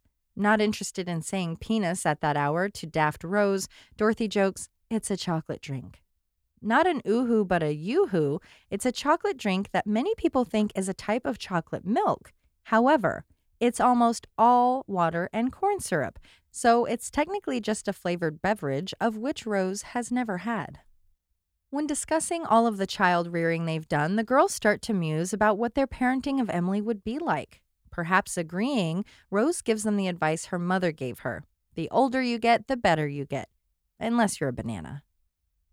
not interested in saying penis at that hour to daft rose dorothy jokes it's a chocolate drink not an oohu but a you-hoo, it's a chocolate drink that many people think is a type of chocolate milk however it's almost all water and corn syrup so it's technically just a flavored beverage of which rose has never had when discussing all of the child rearing they've done, the girls start to muse about what their parenting of Emily would be like. Perhaps agreeing, Rose gives them the advice her mother gave her The older you get, the better you get. Unless you're a banana.